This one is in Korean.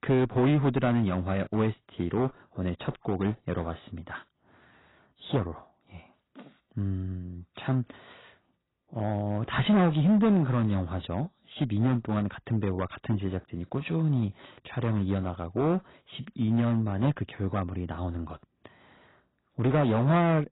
그 보이후드라는 영화의 OST로 오늘 첫 곡을 열어봤습니다. 히어로. 예. 음, 참 어, 다시 나오기 힘든 그런 영화죠. 십이 년 동안 같은 배우와 같은 제작진이 꾸준히 촬영을 이어나가고 십이 년 만에 그 결과물이 나오는 것. 우리가